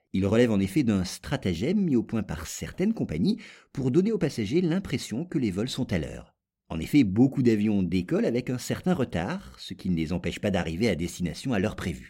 Il relève en effet d'un stratagème mis au point par certaines compagnies pour donner aux passagers l'impression que les vols sont à l'heure. En effet, beaucoup d'avions décollent avec un certain retard, ce qui ne les empêche pas d'arriver à destination à l'heure